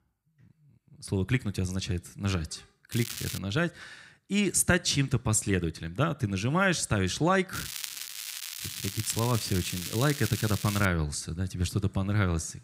Слово кликнуть означает нажать клик — это нажать, и стать чем-то последователем. Да? Ты нажимаешь, ставишь лайк. Слушайте, какие-то слова все очень... Лайк like — это когда понравился, да? тебе что-то